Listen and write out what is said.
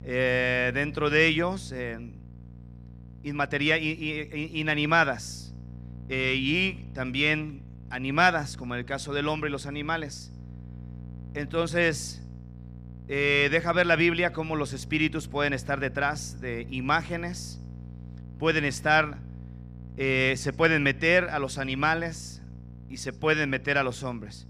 eh, dentro de ellos, eh, inanimadas in- in- in- in- in- in- in- eh, y también animadas, como en el caso del hombre y los animales. Entonces, eh, deja ver la Biblia cómo los espíritus pueden estar detrás de imágenes, pueden estar, eh, se pueden meter a los animales y se pueden meter a los hombres.